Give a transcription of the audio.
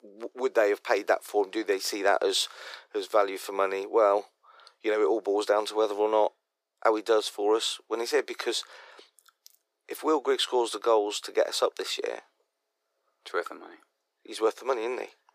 Would they have paid that for him? Do they see that as as value for money? Well, you know, it all boils down to whether or not how he does for us when he's here. Because if Will Griggs scores the goals to get us up this year, it's worth the money. He's worth the money, isn't he?